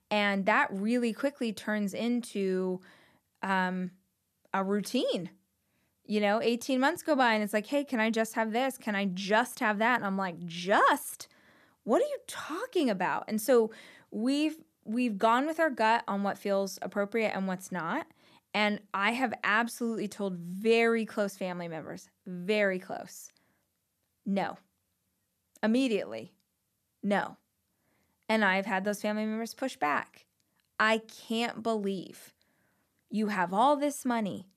and that really quickly turns into um, a routine you know 18 months go by and it's like hey can i just have this can i just have that and i'm like just what are you talking about and so we've we've gone with our gut on what feels appropriate and what's not and i have absolutely told very close family members very close no immediately no and i've had those family members push back i can't believe you have all this money